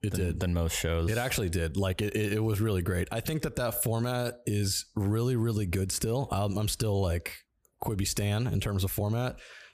it than, did than most shows. It actually did. Like it, it, it was really great. I think that that format is really, really good. Still, I'm still like Quibby Stan in terms of format.